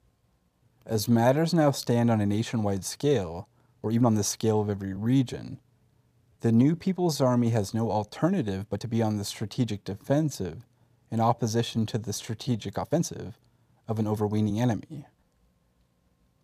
As matters now stand on a nationwide scale, or even on the scale of every region, the New People's Army has no alternative but to be on the strategic defensive, in opposition to the strategic offensive, of an overweening enemy.